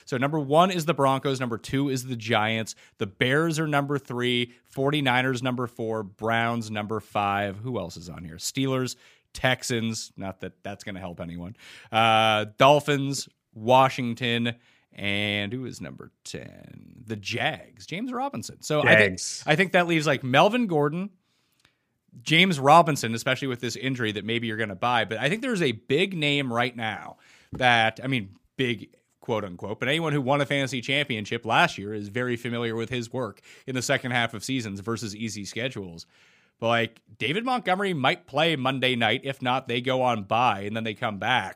so number one is the broncos number two is the giants the bears are number three 49ers number four browns number five who else is on here steelers texans not that that's gonna help anyone uh dolphins washington and who is number 10? The Jags. James Robinson. So Jags. I think, I think that leaves like Melvin Gordon, James Robinson, especially with this injury that maybe you're gonna buy. But I think there's a big name right now that I mean big quote unquote. But anyone who won a fantasy championship last year is very familiar with his work in the second half of seasons versus easy schedules. But like David Montgomery might play Monday night. If not, they go on by and then they come